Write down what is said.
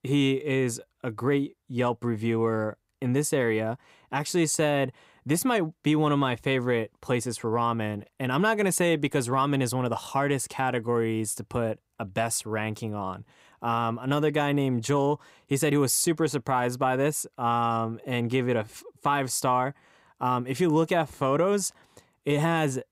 he is a great Yelp reviewer in this area actually said this might be one of my favorite places for ramen and i'm not gonna say it because ramen is one of the hardest categories to put a best ranking on um, another guy named joel he said he was super surprised by this um, and gave it a f- five star um, if you look at photos it has